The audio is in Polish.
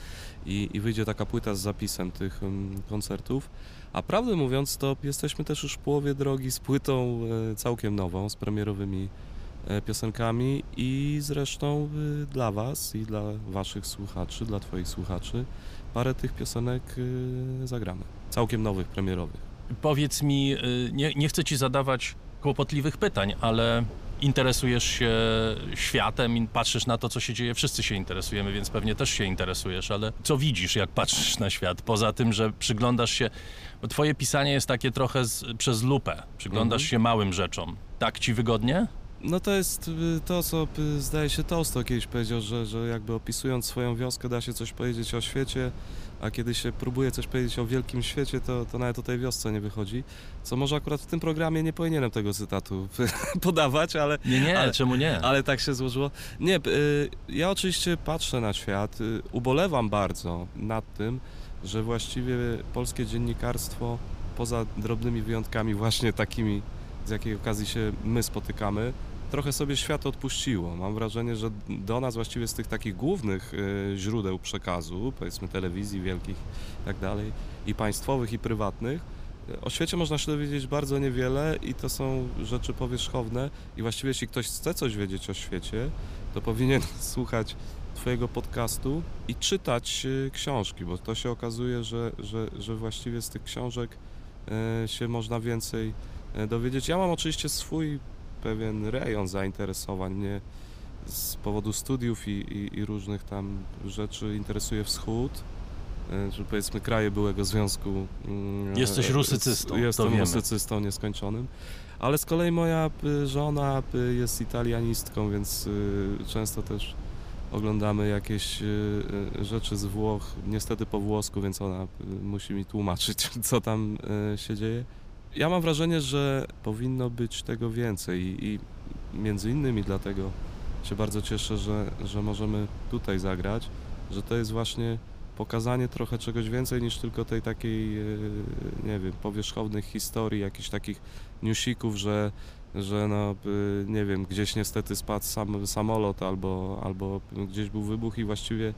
i, i wyjdzie taka płyta z zapisem tych koncertów. A prawdę mówiąc, to jesteśmy też już w połowie drogi z płytą całkiem nową, z premierowymi piosenkami i zresztą dla was i dla waszych słuchaczy, dla twoich słuchaczy parę tych piosenek zagramy, całkiem nowych, premierowych. Powiedz mi, nie, nie chcę ci zadawać kłopotliwych pytań, ale interesujesz się światem, patrzysz na to, co się dzieje, wszyscy się interesujemy, więc pewnie też się interesujesz, ale co widzisz, jak patrzysz na świat poza tym, że przyglądasz się bo twoje pisanie jest takie trochę z, przez lupę, przyglądasz mm-hmm. się małym rzeczom. Tak ci wygodnie? No to jest to, co zdaje się Tolsto kiedyś powiedział, że, że jakby opisując swoją wioskę da się coś powiedzieć o świecie, a kiedy się próbuje coś powiedzieć o wielkim świecie, to, to nawet o tej wiosce nie wychodzi, co może akurat w tym programie nie powinienem tego cytatu podawać, ale... Nie, nie, ale, czemu nie? Ale tak się złożyło. Nie, ja oczywiście patrzę na świat, ubolewam bardzo nad tym, że właściwie polskie dziennikarstwo poza drobnymi wyjątkami właśnie takimi z jakiej okazji się my spotykamy, trochę sobie świat odpuściło. Mam wrażenie, że do nas właściwie z tych takich głównych źródeł przekazu, powiedzmy telewizji wielkich i tak dalej, i państwowych, i prywatnych, o świecie można się dowiedzieć bardzo niewiele i to są rzeczy powierzchowne. I właściwie, jeśli ktoś chce coś wiedzieć o świecie, to powinien słuchać Twojego podcastu i czytać książki, bo to się okazuje, że, że, że właściwie z tych książek. Się można więcej dowiedzieć. Ja mam oczywiście swój pewien rejon zainteresowań. Mnie z powodu studiów i, i, i różnych tam rzeczy interesuje wschód, czy powiedzmy kraje byłego związku. Jesteś rusycystą. Jestem to wiemy. rusycystą nieskończonym. Ale z kolei moja żona jest italianistką, więc często też. Oglądamy jakieś rzeczy z Włoch, niestety po włosku, więc ona musi mi tłumaczyć, co tam się dzieje. Ja mam wrażenie, że powinno być tego więcej i między innymi dlatego się bardzo cieszę, że, że możemy tutaj zagrać, że to jest właśnie. Pokazanie trochę czegoś więcej niż tylko tej takiej, nie wiem, powierzchownych historii, jakichś takich newsików, że, że no nie wiem, gdzieś niestety spadł sam samolot albo, albo gdzieś był wybuch i właściwie